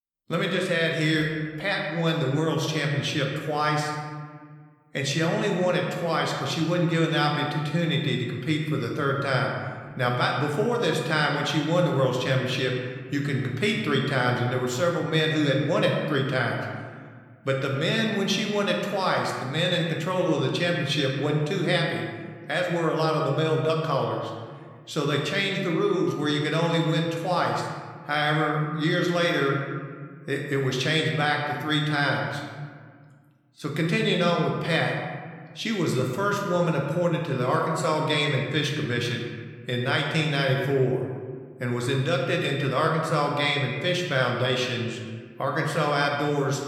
Let me just add here, Pat won the World's Championship twice and she only won it twice because she wasn't given the opportunity to compete for the third time now but before this time when she won the world's championship you can compete three times and there were several men who had won it three times but the men when she won it twice the men in control of the championship wasn't too happy as were a lot of the male duck callers so they changed the rules where you could only win twice however years later it, it was changed back to three times so, continuing on with Pat, she was the first woman appointed to the Arkansas Game and Fish Commission in 1994 and was inducted into the Arkansas Game and Fish Foundation's Arkansas Outdoors